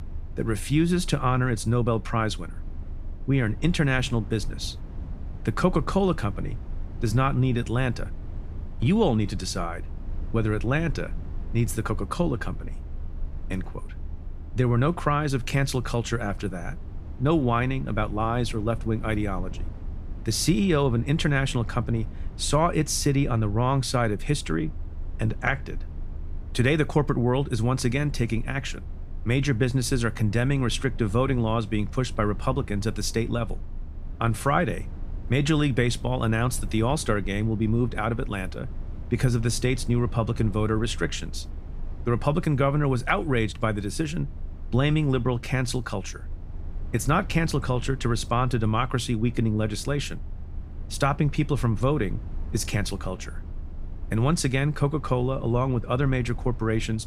that refuses to honor its nobel prize winner we are an international business the coca-cola company does not need atlanta you all need to decide whether atlanta needs the coca-cola company End quote there were no cries of cancel culture after that no whining about lies or left-wing ideology the CEO of an international company saw its city on the wrong side of history and acted. Today, the corporate world is once again taking action. Major businesses are condemning restrictive voting laws being pushed by Republicans at the state level. On Friday, Major League Baseball announced that the All Star game will be moved out of Atlanta because of the state's new Republican voter restrictions. The Republican governor was outraged by the decision, blaming liberal cancel culture. It's not cancel culture to respond to democracy weakening legislation. Stopping people from voting is cancel culture. And once again, Coca Cola, along with other major corporations